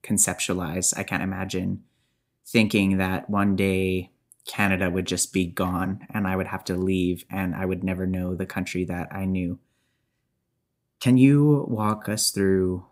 conceptualize. I can't imagine thinking that one day Canada would just be gone and I would have to leave and I would never know the country that I knew. Can you walk us through?